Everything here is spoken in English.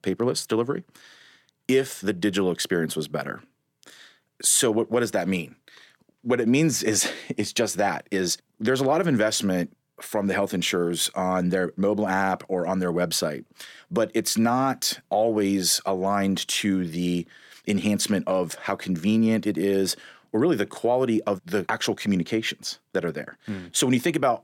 paperless delivery if the digital experience was better so what, what does that mean what it means is it's just that is there's a lot of investment from the health insurers on their mobile app or on their website but it's not always aligned to the enhancement of how convenient it is or really, the quality of the actual communications that are there. Mm. So, when you think about